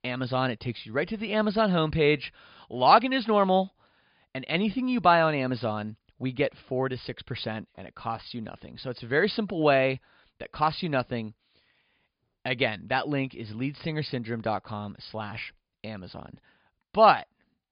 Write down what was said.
amazon it takes you right to the amazon homepage login is normal and anything you buy on amazon we get 4 to 6% and it costs you nothing so it's a very simple way that costs you nothing again that link is leadsingersyndrome.com slash amazon but